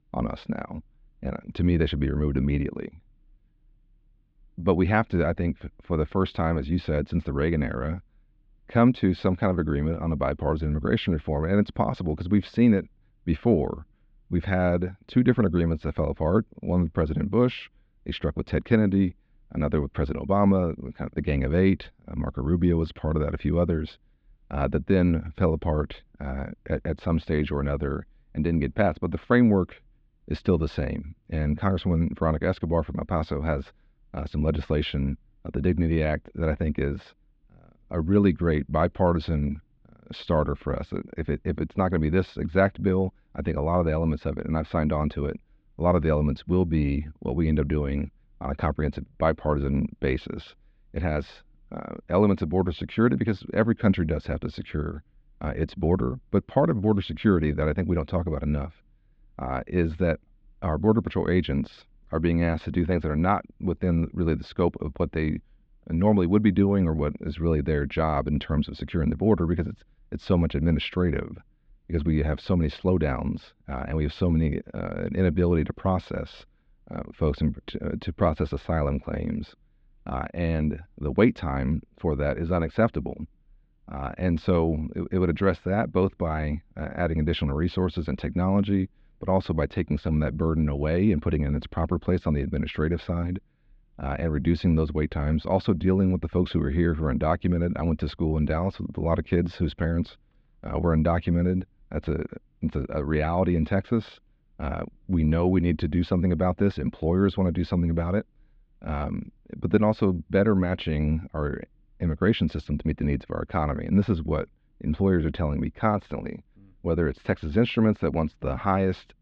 on us now. And to me, they should be removed immediately. But we have to, I think, f- for the first time, as you said, since the Reagan era, come to some kind of agreement on a bipartisan immigration reform. And it's possible because we've seen it before. We've had two different agreements that fell apart one with President Bush, they struck with Ted Kennedy, another with President Obama, kind of the Gang of Eight, uh, Marco Rubio was part of that, a few others uh, that then fell apart uh, at, at some stage or another and didn't get passed. But the framework, is still the same. And Congresswoman Veronica Escobar from El Paso has uh, some legislation, uh, the Dignity Act, that I think is uh, a really great bipartisan uh, starter for us. If, it, if it's not going to be this exact bill, I think a lot of the elements of it, and I've signed on to it, a lot of the elements will be what we end up doing on a comprehensive bipartisan basis. It has uh, elements of border security because every country does have to secure uh, its border. But part of border security that I think we don't talk about enough. Uh, is that our Border Patrol agents are being asked to do things that are not within really the scope of what they normally would be doing or what is really their job in terms of securing the border because it's, it's so much administrative, because we have so many slowdowns uh, and we have so many uh, inability to process uh, folks and to, uh, to process asylum claims. Uh, and the wait time for that is unacceptable. Uh, and so it, it would address that both by uh, adding additional resources and technology. But also by taking some of that burden away and putting it in its proper place on the administrative side uh, and reducing those wait times. Also, dealing with the folks who are here who are undocumented. I went to school in Dallas with a lot of kids whose parents uh, were undocumented. That's a, it's a, a reality in Texas. Uh, we know we need to do something about this. Employers want to do something about it. Um, but then also, better matching our immigration system to meet the needs of our economy. And this is what employers are telling me constantly. Whether it's Texas Instruments that wants the highest